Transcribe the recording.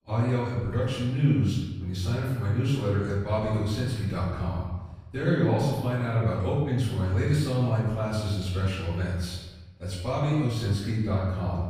audio, and production news when you sign up for my newsletter at bobbyosinski.com. There you'll also find out about openings for my latest online classes and special events. That's bobbyosinski.com.